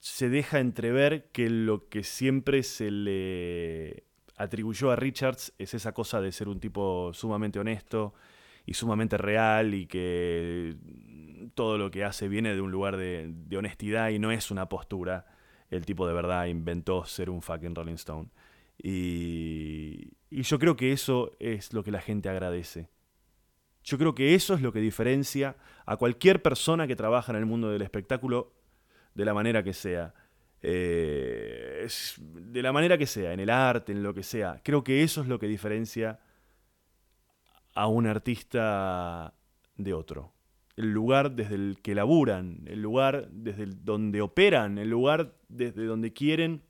se deja entrever que lo que siempre se le atribuyó a Richards es esa cosa de ser un tipo sumamente honesto y sumamente real y que todo lo que hace viene de un lugar de, de honestidad y no es una postura. El tipo de verdad inventó ser un fucking Rolling Stone. Y, y yo creo que eso es lo que la gente agradece yo creo que eso es lo que diferencia a cualquier persona que trabaja en el mundo del espectáculo de la manera que sea eh, es de la manera que sea en el arte en lo que sea creo que eso es lo que diferencia a un artista de otro el lugar desde el que laburan el lugar desde el donde operan el lugar desde donde quieren